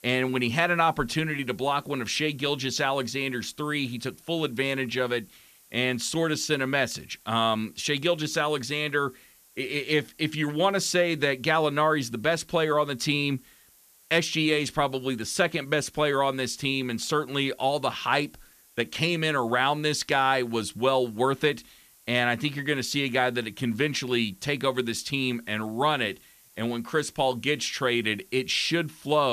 And when he had an opportunity to block one of Shea Gilgis Alexander's three, he took full advantage of it and sort of sent a message. Um Shea Gilgis Alexander, if if you want to say that Galinari's the best player on the team. SGA is probably the second best player on this team, and certainly all the hype that came in around this guy was well worth it. And I think you're going to see a guy that can eventually take over this team and run it. And when Chris Paul gets traded, it should